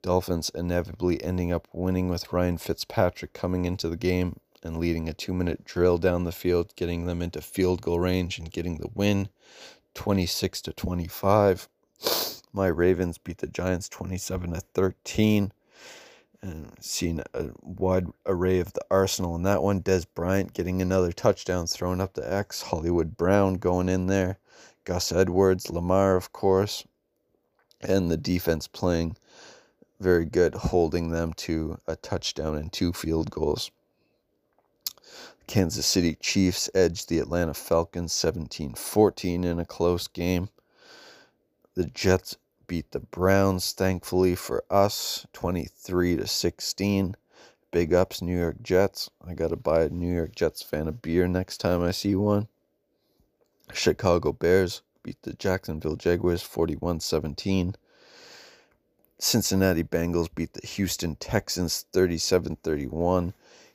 dolphins inevitably ending up winning with ryan fitzpatrick coming into the game and leading a two-minute drill down the field, getting them into field goal range and getting the win. 26 to 25, my ravens beat the giants 27 to 13. and seeing a wide array of the arsenal in that one des bryant getting another touchdown thrown up to x, hollywood brown going in there. Gus Edwards, Lamar, of course, and the defense playing very good, holding them to a touchdown and two field goals. The Kansas City Chiefs edged the Atlanta Falcons 17-14 in a close game. The Jets beat the Browns, thankfully for us, 23-16. to Big ups, New York Jets. I got to buy a New York Jets fan a beer next time I see one. Chicago Bears beat the Jacksonville Jaguars 41-17. Cincinnati Bengals beat the Houston Texans